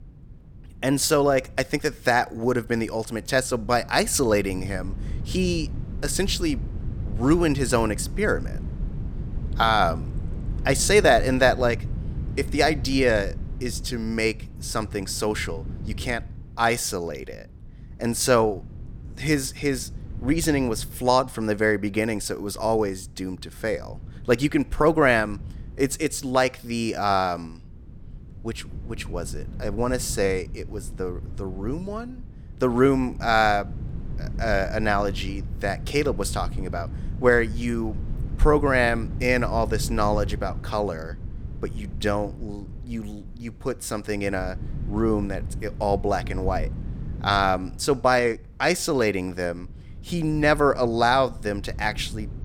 And so, like, I think that that would have been the ultimate test. So by isolating him, he essentially ruined his own experiment. Um, I say that in that like. If the idea is to make something social, you can't isolate it. And so his his reasoning was flawed from the very beginning, so it was always doomed to fail. Like you can program it's it's like the um which which was it? I want to say it was the the room one, the room uh, uh, analogy that Caleb was talking about, where you program in all this knowledge about color. But you don't you you put something in a room that's all black and white. Um, so by isolating them, he never allowed them to actually